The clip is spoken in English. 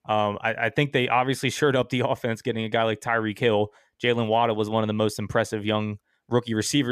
Um, I, I think they obviously shored up the offense, getting a guy like Tyreek Hill. Jalen Wada was one of the most impressive young rookie